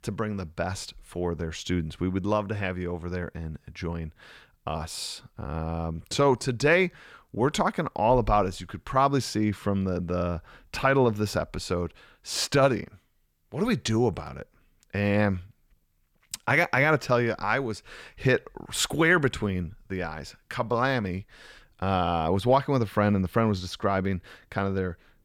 to bring the best for their students. We would love to have you over there and join us. Um, so, today we're talking all about, as you could probably see from the, the title of this episode, studying. What do we do about it? And i gotta I got tell you i was hit square between the eyes kablammy. Uh, i was walking with a friend and the friend was describing kind of their,